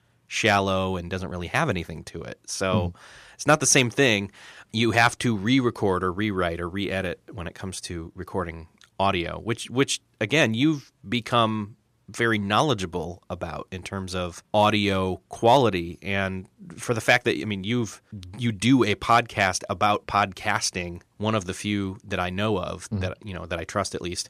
shallow and doesn't really have anything to it. So mm. it's not the same thing. You have to re record or rewrite or re edit when it comes to recording audio, which, which again, you've become. Very knowledgeable about in terms of audio quality, and for the fact that I mean, you've you do a podcast about podcasting, one of the few that I know of mm-hmm. that you know that I trust at least